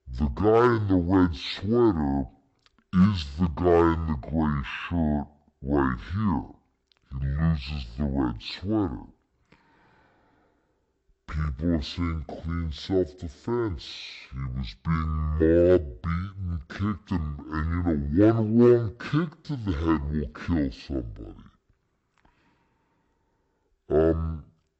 the guy in the red sweater is the guy in the gray shirt right here he loses the red sweater people are saying clean self-defense he was being mob beaten kicked and, and you know one wrong kick to the head will kill somebody um